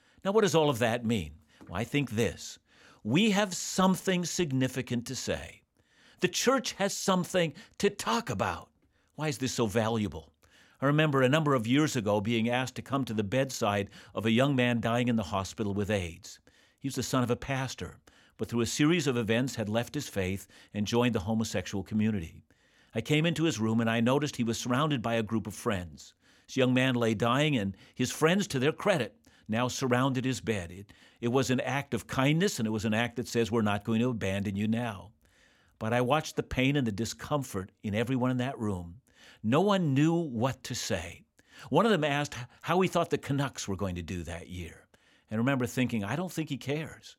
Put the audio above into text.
Now, what does all of that mean? Well, I think this We have something significant to say. The church has something to talk about. Why is this so valuable? I remember a number of years ago being asked to come to the bedside of a young man dying in the hospital with AIDS. He was the son of a pastor, but through a series of events had left his faith and joined the homosexual community. I came into his room and I noticed he was surrounded by a group of friends. This young man lay dying, and his friends, to their credit, now surrounded his bed. It, it was an act of kindness, and it was an act that says, We're not going to abandon you now. But I watched the pain and the discomfort in everyone in that room. No one knew what to say. One of them asked how he thought the Canucks were going to do that year. And remember thinking, I don't think he cares.